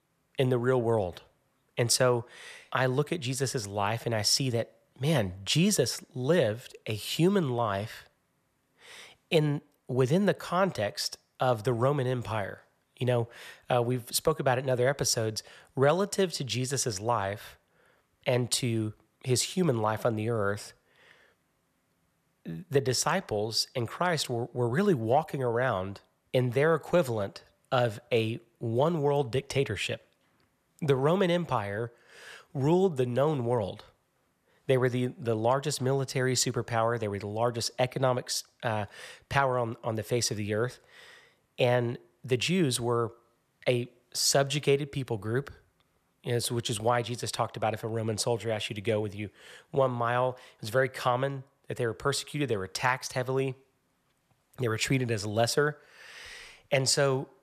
in the real world. And so I look at Jesus' life and I see that, man, Jesus lived a human life in, within the context of the Roman Empire. You know, uh, we've spoke about it in other episodes, relative to Jesus' life and to... His human life on the earth, the disciples and Christ were, were really walking around in their equivalent of a one-world dictatorship. The Roman Empire ruled the known world. They were the, the largest military superpower. They were the largest economic uh, power on, on the face of the earth. And the Jews were a subjugated people group. Is, which is why Jesus talked about if a Roman soldier asked you to go with you one mile, it was very common that they were persecuted. They were taxed heavily. They were treated as lesser. And so